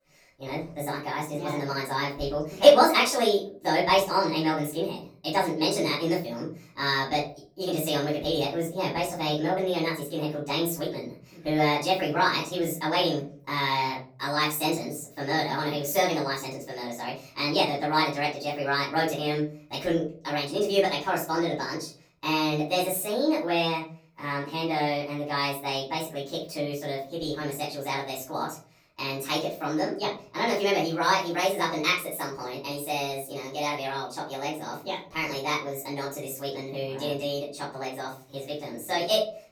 you know, the zeitgeist. Is yeah. was in the mind's eye of people. Okay. It was actually though based on a Melbourne skinhead. It doesn't mention that in the film, uh, but you can just see on Wikipedia it was yeah based off a Melbourne neo-Nazi skinhead called Dane Sweetman, mm-hmm. who uh, Jeffrey Wright he was awaiting. Uh, a life sentence for murder. Oh no, he was serving a life sentence for murder, sorry. And yeah, the, the writer, director Jeffrey Wright, wrote to him they couldn't arrange an interview, but they corresponded a bunch. And there's a scene where um, Hando and the guys, they basically kick two sort of hippie homosexuals out of their squat and take it from them yeah and i don't know if you remember he right he raises up an axe at some point and he says you know get out of here or i'll chop your legs off yeah apparently that was a nod to this sweetman who wow. did indeed chop the legs off his victims so it